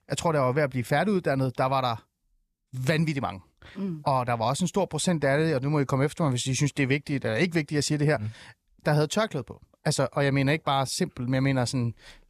Jeg tror, der var ved at blive færdiguddannet, der var der vanvittigt mange. Mm. Og der var også en stor procent af det, og nu må I komme efter mig, hvis I synes, det er vigtigt eller ikke vigtigt at sige det her, der havde tørklæde på. Altså, og jeg mener ikke bare simpelt, men jeg mener sådan